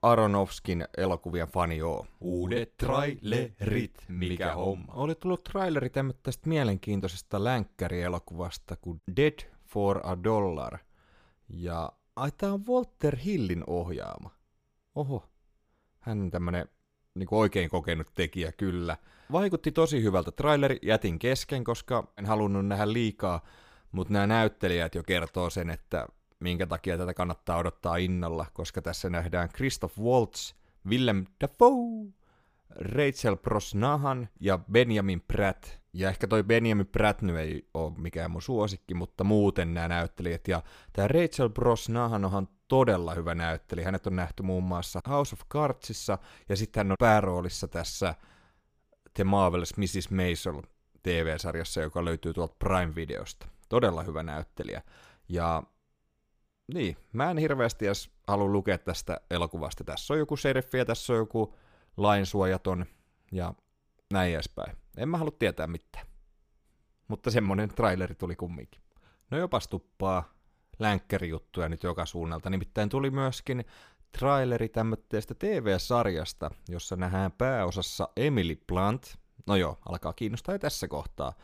Aronovskin elokuvien fani on. Uudet trailerit, mikä, mikä homma? homma. Oli tullut traileri tämmöistä mielenkiintoisesta länkkärielokuvasta kuin Dead For a dollar. Ja a, tämä on Walter Hillin ohjaama. Oho, hän on tämmönen niin oikein kokenut tekijä kyllä. Vaikutti tosi hyvältä. traileri, jätin kesken, koska en halunnut nähdä liikaa, mutta nämä näyttelijät jo kertoo sen, että minkä takia tätä kannattaa odottaa innolla, koska tässä nähdään Christoph Waltz, Willem Dafoe, Rachel Brosnahan ja Benjamin Pratt. Ja ehkä toi Benjamin Prattny ei ole mikään mun suosikki, mutta muuten nämä näyttelijät. Ja tämä Rachel Brosnahan onhan todella hyvä näyttelijä. Hänet on nähty muun muassa House of Cardsissa ja sitten hän on pääroolissa tässä The Marvelous Mrs. Maisel TV-sarjassa, joka löytyy tuolta Prime-videosta. Todella hyvä näyttelijä. Ja niin, mä en hirveästi edes halua lukea tästä elokuvasta. Tässä on joku seriffi ja tässä on joku lainsuojaton ja näin edespäin. En mä halua tietää mitään. Mutta semmonen traileri tuli kumminkin. No jopa stuppaa länkkärijuttuja nyt joka suunnalta. Nimittäin tuli myöskin traileri tämmöstä TV-sarjasta, jossa nähään pääosassa Emily Plant. No joo, alkaa kiinnostaa tässä kohtaa.